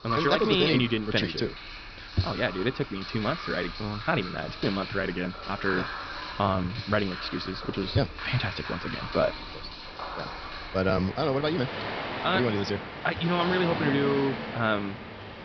unless and you're like me, me and you didn't finish it too oh yeah dude it took me two months to write well, not even that it took me a month to write again after yeah. um writing excuses which was yeah. fantastic once again but of course yeah but um, I don't know. What about you, man? What uh, do you want to do this year? I, you know, I'm really hoping to do um,